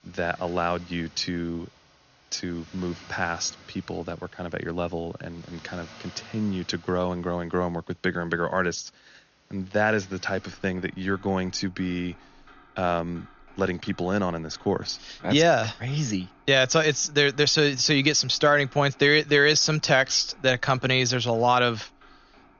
that allowed you to to move past people that were kind of at your level and and kind of continue to grow and grow and grow and work with bigger and bigger artists, and that is the type of thing that you're going to be um, letting people in on in this course. That's yeah, crazy. Yeah, it's it's there. there's so, so you get some starting points. There there is some text that accompanies. There's a lot of